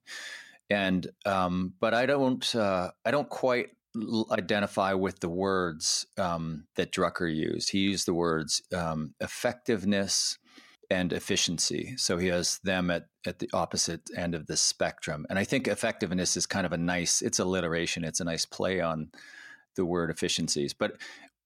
and um, but i don't uh, i don't quite identify with the words um, that drucker used he used the words um, effectiveness and efficiency so he has them at, at the opposite end of the spectrum and i think effectiveness is kind of a nice it's alliteration it's a nice play on the word efficiencies but,